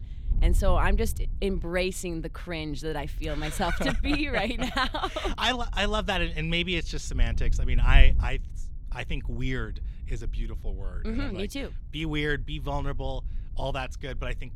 And so I'm just embracing the cringe that I feel myself to be right now. I, lo- I love that. And maybe it's just semantics. I mean, I. I th- i think weird is a beautiful word mm-hmm, like, me too be weird be vulnerable all that's good but i think